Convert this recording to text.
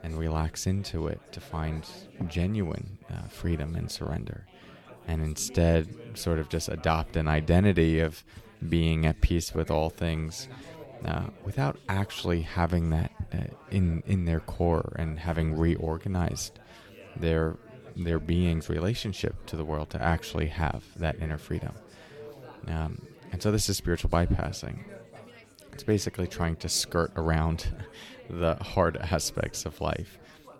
and relax into it to find genuine uh, freedom and surrender. And instead, sort of just adopt an identity of being at peace with all things uh, without actually having that uh, in, in their core and having reorganized their, their being's relationship to the world to actually have that inner freedom. Um, and so, this is spiritual bypassing. It's basically trying to skirt around the hard aspects of life,